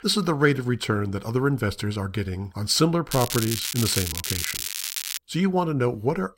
this is the rate of return that other investors are getting on similar properties in the same location so you want to know what are